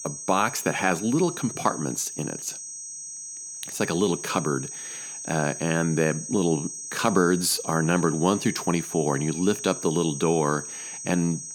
a box that has little compartments in it. It's like a little cupboard. Uh, and the little cupboards are numbered 1 through 24 and you lift up the little door and